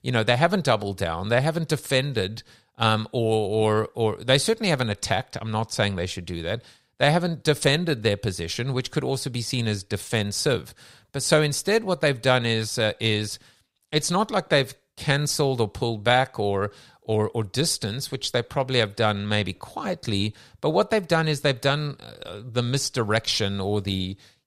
you know, they haven't doubled down, they haven't defended, um, or or or they certainly haven't attacked. I'm not saying they should do that. They haven't defended their position, which could also be seen as defensive. But so instead, what they've done is uh, is it's not like they've Cancelled or pulled back or, or or distance, which they probably have done, maybe quietly. But what they've done is they've done uh, the misdirection or the